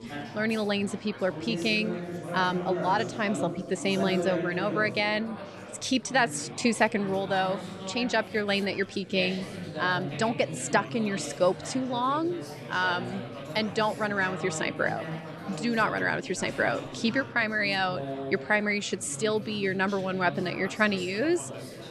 learning the lanes that people are peeking. Um, a lot of times they'll peek the same lanes over and over again. Let's keep to that two second rule though. Change up your lane that you're peeking. Um, don't get stuck in your scope too long. Um, and don't run around with your sniper out. Do not run around with your sniper out. Keep your primary out. Your primary should still be your number one weapon that you're trying to use